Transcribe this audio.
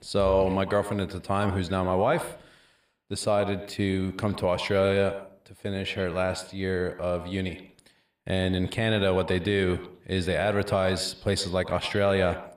So, my girlfriend at the time, who's now my wife, decided to come to Australia to finish her last year of uni. And in Canada, what they do is they advertise places like Australia